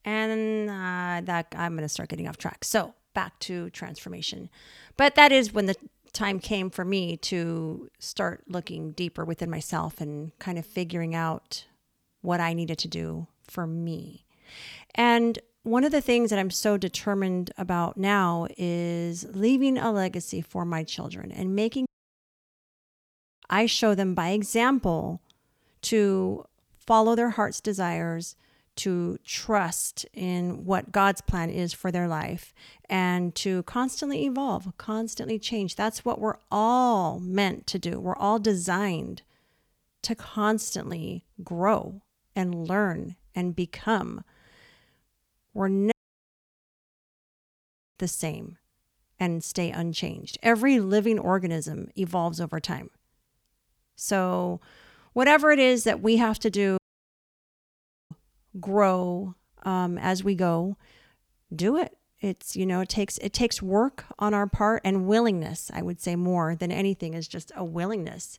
and uh, that I'm going to start getting off track. So back to transformation, but that is when the time came for me to start looking deeper within myself and kind of figuring out what I needed to do for me, and. One of the things that I'm so determined about now is leaving a legacy for my children and making I show them by example to follow their heart's desires, to trust in what God's plan is for their life, and to constantly evolve, constantly change. That's what we're all meant to do. We're all designed to constantly grow and learn and become. We're never the same and stay unchanged. Every living organism evolves over time. So whatever it is that we have to do grow um, as we go, do it, it's, you know it takes, it takes work on our part, and willingness, I would say more than anything, is just a willingness.